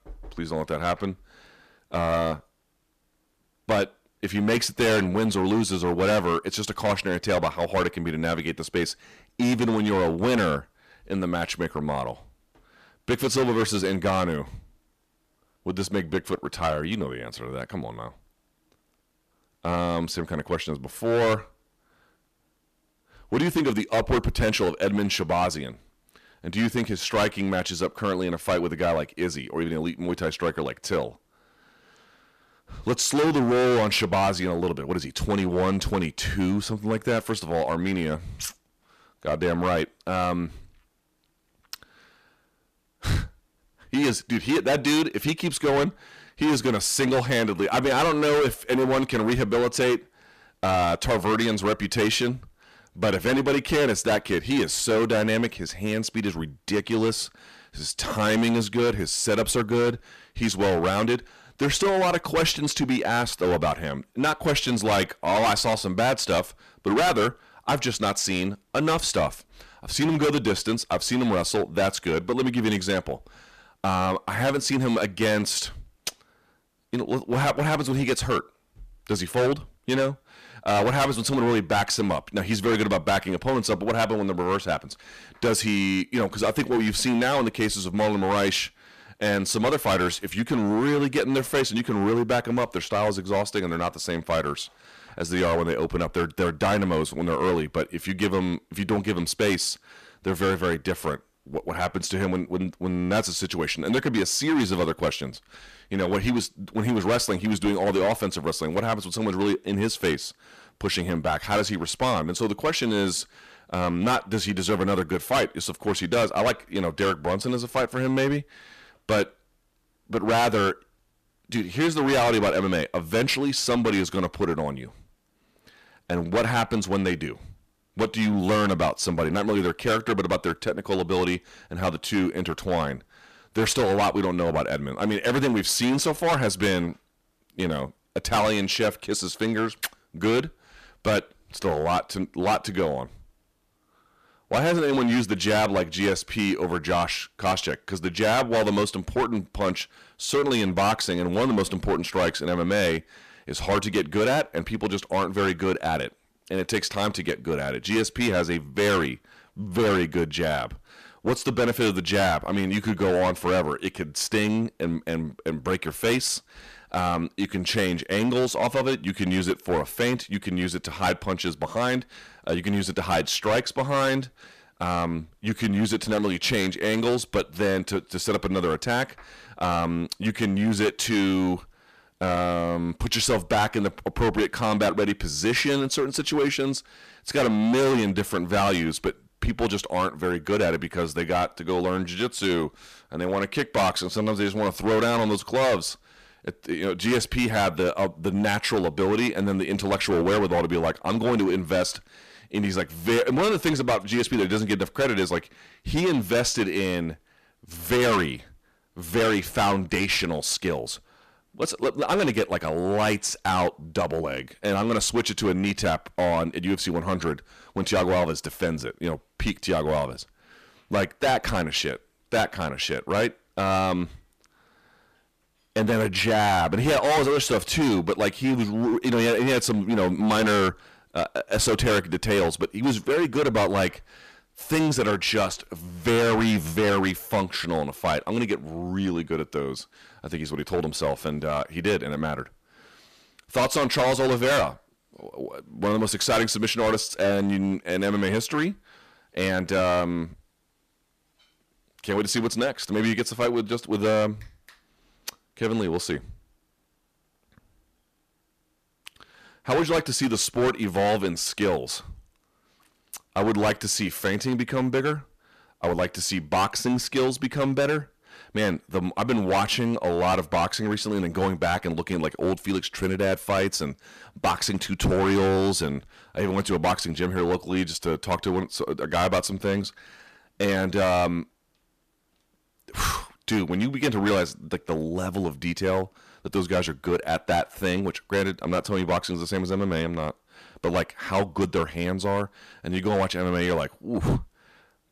please don't let that happen uh, but if he makes it there and wins or loses or whatever it's just a cautionary tale about how hard it can be to navigate the space even when you're a winner in the matchmaker model. Bigfoot Silva versus Nganu. Would this make Bigfoot retire? You know the answer to that. Come on now. Um, same kind of question as before. What do you think of the upward potential of Edmund Shabazian? And do you think his striking matches up currently in a fight with a guy like Izzy or even an elite Muay Thai striker like Till? Let's slow the roll on Shabazian a little bit. What is he, 21, 22, something like that? First of all, Armenia. Goddamn right. Um, He is, dude. He that dude. If he keeps going, he is going to single-handedly. I mean, I don't know if anyone can rehabilitate uh, Tarverdian's reputation, but if anybody can, it's that kid. He is so dynamic. His hand speed is ridiculous. His timing is good. His setups are good. He's well-rounded. There's still a lot of questions to be asked, though, about him. Not questions like, "Oh, I saw some bad stuff," but rather, "I've just not seen enough stuff." I've seen him go the distance. I've seen him wrestle. That's good. But let me give you an example. Um, I haven't seen him against you know what, ha- what happens when he gets hurt? Does he fold? you know? Uh, what happens when someone really backs him up? Now he's very good about backing opponents up, but what happens when the reverse happens? Does he you know because I think what you've seen now in the cases of Marlon Moraes and some other fighters, if you can really get in their face and you can really back them up, their style is exhausting and they're not the same fighters as they are when they open up. they' they're dynamos when they're early, but if you give them if you don't give them space, they're very, very different. What, what happens to him when, when, when that's a situation and there could be a series of other questions you know what he was when he was wrestling he was doing all the offensive wrestling what happens when someone's really in his face pushing him back how does he respond and so the question is um, not does he deserve another good fight yes, of course he does i like you know derek brunson as a fight for him maybe but but rather dude here's the reality about mma eventually somebody is going to put it on you and what happens when they do what do you learn about somebody? Not really their character, but about their technical ability and how the two intertwine. There's still a lot we don't know about Edmund. I mean, everything we've seen so far has been, you know, Italian chef kisses fingers, good. But still a lot to, lot to go on. Why hasn't anyone used the jab like GSP over Josh Koscheck? Because the jab, while the most important punch, certainly in boxing, and one of the most important strikes in MMA, is hard to get good at, and people just aren't very good at it. And it takes time to get good at it. GSP has a very, very good jab. What's the benefit of the jab? I mean, you could go on forever. It could sting and and, and break your face. Um, you can change angles off of it. You can use it for a feint. You can use it to hide punches behind. Uh, you can use it to hide strikes behind. Um, you can use it to not really change angles, but then to, to set up another attack. Um, you can use it to. Um, put yourself back in the appropriate combat ready position in certain situations. It's got a million different values, but people just aren't very good at it because they got to go learn jiu jitsu and they want to kickbox and sometimes they just want to throw down on those gloves. It, you know, GSP had the, uh, the natural ability and then the intellectual wherewithal to be like, I'm going to invest in these. like. Very, and one of the things about GSP that doesn't get enough credit is like he invested in very, very foundational skills. What's, I'm gonna get like a lights out double leg, and I'm gonna switch it to a knee tap on at UFC 100 when Tiago Alves defends it. You know, peak Tiago Alves, like that kind of shit, that kind of shit, right? Um, and then a jab, and he had all his other stuff too. But like he was, you know, he had, he had some you know minor uh, esoteric details, but he was very good about like things that are just very, very functional in a fight. I'm gonna get really good at those. I think he's what he told himself, and uh, he did, and it mattered. Thoughts on Charles Oliveira, one of the most exciting submission artists in, in MMA history, and um, can't wait to see what's next. Maybe he gets a fight with just with uh, Kevin Lee. We'll see. How would you like to see the sport evolve in skills? I would like to see fainting become bigger. I would like to see boxing skills become better. Man, the, I've been watching a lot of boxing recently and then going back and looking at like old Felix Trinidad fights and boxing tutorials. And I even went to a boxing gym here locally just to talk to one, a guy about some things. And, um, dude, when you begin to realize like the level of detail that those guys are good at that thing, which granted, I'm not telling you boxing is the same as MMA, I'm not, but like how good their hands are. And you go and watch MMA, you're like, ooh.